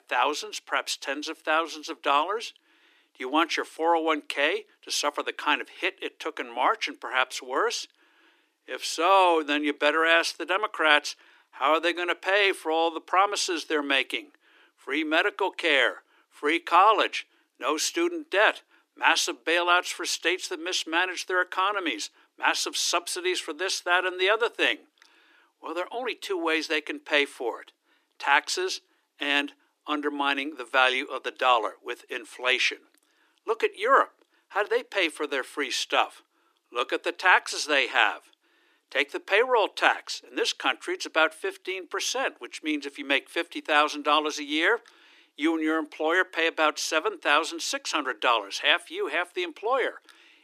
thousands, perhaps tens of thousands of dollars? Do you want your 401k to suffer the kind of hit it took in March and perhaps worse? If so, then you better ask the Democrats: How are they going to pay for all the promises they're making? Free medical care. Free college, no student debt, massive bailouts for states that mismanage their economies, massive subsidies for this, that, and the other thing. Well, there are only two ways they can pay for it taxes and undermining the value of the dollar with inflation. Look at Europe. How do they pay for their free stuff? Look at the taxes they have. Take the payroll tax. In this country, it's about 15%, which means if you make $50,000 a year, you and your employer pay about $7,600, half you, half the employer.